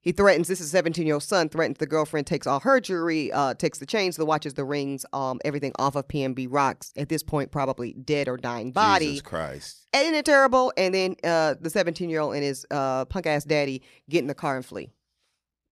He threatens, this is a 17-year-old son, threatens the girlfriend, takes all her jewelry, uh, takes the chains, the watches, the rings, um, everything off of PNB rocks, at this point probably dead or dying body. Jesus Christ. And isn't it terrible? And then uh, the 17-year-old and his uh, punk-ass daddy get in the car and flee.